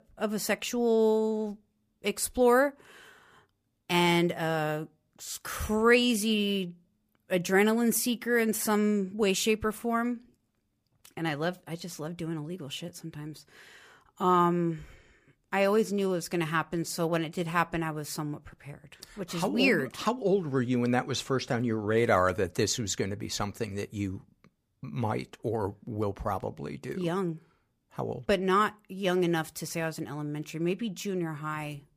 of a sexual explorer and, uh, crazy adrenaline seeker in some way shape or form and i love i just love doing illegal shit sometimes um i always knew it was going to happen so when it did happen i was somewhat prepared which is how weird old, how old were you when that was first on your radar that this was going to be something that you might or will probably do young how old but not young enough to say i was in elementary maybe junior high